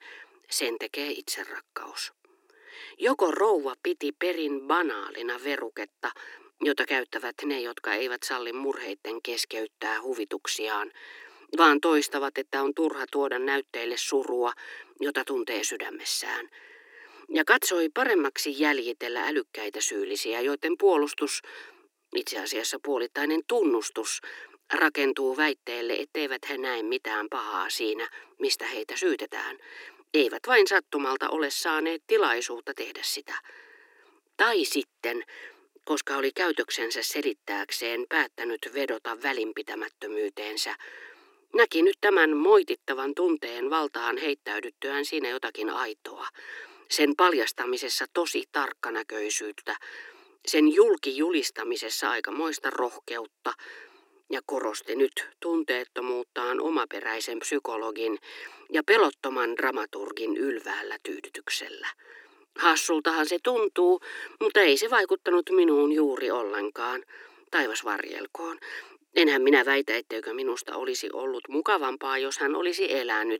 sen tekee itserakkaus joko rouva piti perin banaalina veruketta jota käyttävät ne, jotka eivät salli murheitten keskeyttää huvituksiaan, vaan toistavat, että on turha tuoda näytteille surua, jota tuntee sydämessään. Ja katsoi paremmaksi jäljitellä älykkäitä syyllisiä, joiden puolustus, itse asiassa puolittainen tunnustus, rakentuu väitteelle, etteivät he näe mitään pahaa siinä, mistä heitä syytetään. Eivät vain sattumalta ole saaneet tilaisuutta tehdä sitä. Tai sitten, koska oli käytöksensä selittääkseen päättänyt vedota välinpitämättömyyteensä. Näki nyt tämän moitittavan tunteen valtaan heittäydyttyään siinä jotakin aitoa. Sen paljastamisessa tosi tarkkanäköisyyttä, sen julki julistamisessa aikamoista rohkeutta ja korosti nyt tunteettomuuttaan omaperäisen psykologin ja pelottoman dramaturgin ylväällä tyydytyksellä. Hassultahan se tuntuu, mutta ei se vaikuttanut minuun juuri ollenkaan. Taivas varjelkoon. Enhän minä väitä, etteikö minusta olisi ollut mukavampaa, jos hän olisi